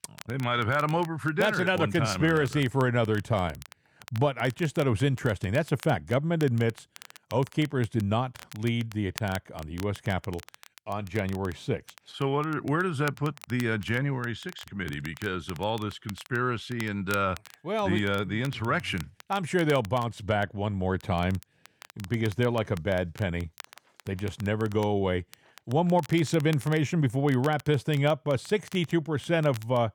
They might have had them over for dinner. That's another one conspiracy time or another. for another time. But I just thought it was interesting. That's a fact. Government admits oath keepers did not lead the attack on the U.S. Capitol on January 6th. So what are, where does that put the uh, January 6th committee because of all this conspiracy and uh well, the we, uh, the insurrection. I'm sure they'll bounce back one more time because they're like a bad penny. They just never go away. One more piece of information before we wrap this thing up. Uh, 62% of uh,